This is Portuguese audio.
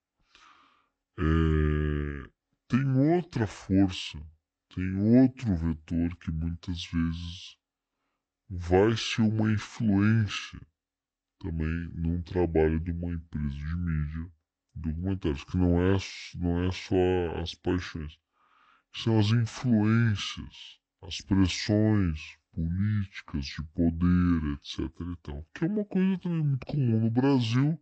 É, tem outra força, tem outro vetor que muitas vezes vai ser uma influência também num trabalho de uma empresa de mídia, documentários, que não é, não é só as paixões, que são as influências, as pressões políticas, de poder, etc e então, que é uma coisa também muito comum no Brasil,